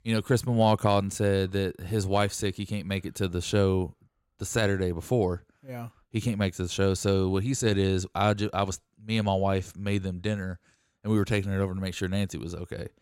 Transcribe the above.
you know, Chris Wall called and said that his wife's sick he can't make it to the show the Saturday before. Yeah. He can't make it to the show. So what he said is I, ju- I was me and my wife made them dinner and we were taking it over to make sure Nancy was okay.